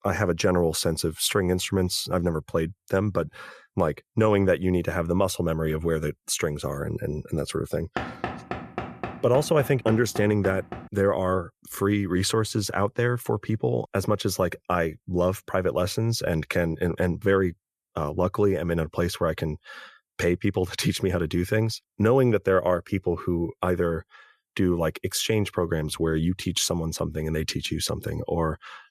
I have a general sense of string instruments, I've never played them, but like knowing that you need to have the muscle memory of where the strings are and and, and that sort of thing but also i think understanding that there are free resources out there for people as much as like i love private lessons and can and, and very uh, luckily i'm in a place where i can pay people to teach me how to do things knowing that there are people who either do like exchange programs where you teach someone something and they teach you something or